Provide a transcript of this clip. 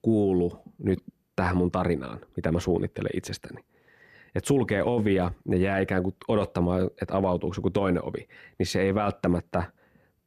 kuulu nyt tähän mun tarinaan, mitä mä suunnittelen itsestäni että sulkee ovia ja jää ikään kuin odottamaan, että avautuuko joku toinen ovi. Niin se ei välttämättä,